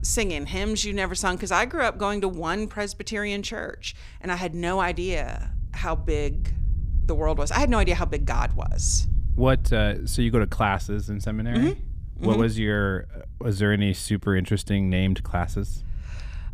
singing hymns you never sung because I grew up going to one Presbyterian church, and I had no idea how big the world was i had no idea how big god was what uh, so you go to classes in seminary mm-hmm. what mm-hmm. was your was there any super interesting named classes